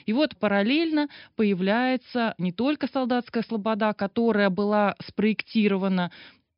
И вот параллельно появляется не только солдатская слобода, которая была спроектирована